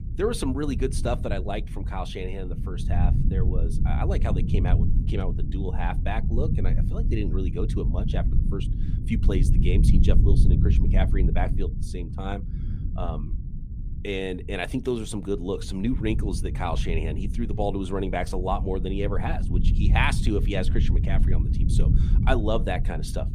there was some really good stuff that I liked from Kyle Shanahan in the first half. There was I like how they came out with came out with a dual halfback look, and I feel like they didn't really go to it much after the first few plays of the game. Seeing Jeff Wilson and Christian McCaffrey in the backfield at the same time. Um and and I think those are some good looks, some new wrinkles that Kyle Shanahan. he threw the ball to his running backs a lot more than he ever has, which he has to if he has Christian McCaffrey on the team. So I love that kind of stuff.